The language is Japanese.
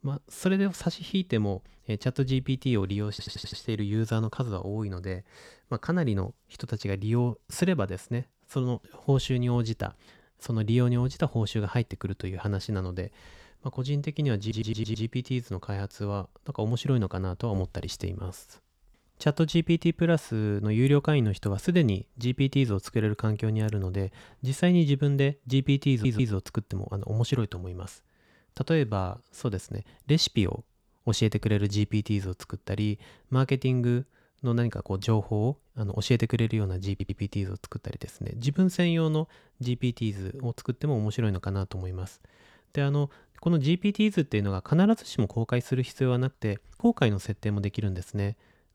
まあ、それで差し引いてもチャット GPT を利用しているユーザーの数は多いので、まあ、かなりの人たちが利用すればですねその報酬に応じたその利用に応じた報酬が入ってくるという話なので、まあ、個人的には GPT 図の開発はなんか面白いのかなとは思ったりしています。チャット GPT プラスの有料会員の人はすでに GPT 図を作れる環境にあるので実際に自分で GPT 図を作っても面白いと思います例えばそうですねレシピを教えてくれる GPT 図を作ったりマーケティングの何か情報を教えてくれるような GPT 図を作ったりですね自分専用の GPT 図を作っても面白いのかなと思いますであのこの GPT 図っていうのが必ずしも公開する必要はなくて公開の設定もできるんですね